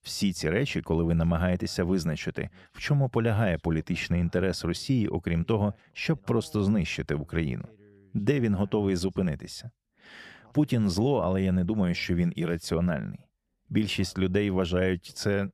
всі ці речі, коли ви намагаєтеся визначити, в чому полягає політичний інтерес Росії, окрім того, щоб просто знищити Україну, де він готовий зупинитися, Путін зло, але я не думаю, що він ірраціональний. Більшість людей вважають це